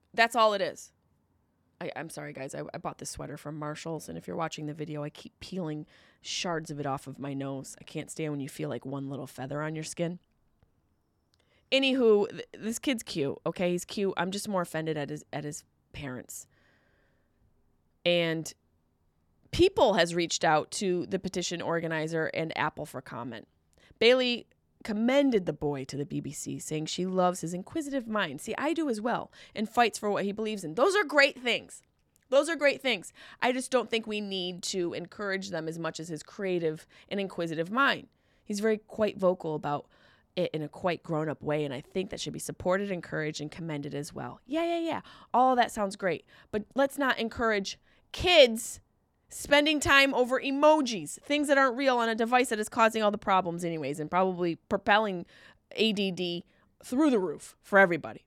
That's all it is. I, I'm sorry, guys. I, I bought this sweater from Marshalls. And if you're watching the video, I keep peeling shards of it off of my nose. I can't stand when you feel like one little feather on your skin. Anywho, th- this kid's cute. Okay, he's cute. I'm just more offended at his at his parents. And people has reached out to the petition organizer and Apple for comment. Bailey commended the boy to the BBC saying she loves his inquisitive mind. See, I do as well. And fights for what he believes in. Those are great things. Those are great things. I just don't think we need to encourage them as much as his creative and inquisitive mind. He's very quite vocal about it in a quite grown-up way and I think that should be supported, encouraged, and commended as well. Yeah, yeah, yeah. All of that sounds great. But let's not encourage kids spending time over emojis, things that aren't real on a device that is causing all the problems anyways and probably propelling ADD through the roof for everybody.